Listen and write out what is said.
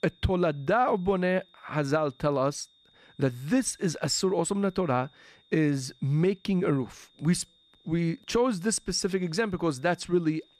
a toleda of Hazal tell us that this is a sur. Torah is making a roof. We we chose this specific example because that's really